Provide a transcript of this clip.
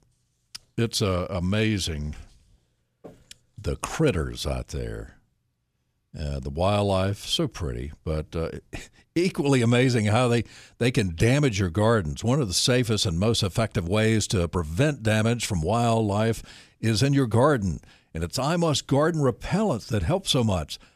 It's uh, amazing the critters out there, uh, the wildlife, so pretty. But uh, equally amazing how they, they can damage your gardens. One of the safest and most effective ways to prevent damage from wildlife is in your garden, and it's I must garden repellent that helps so much.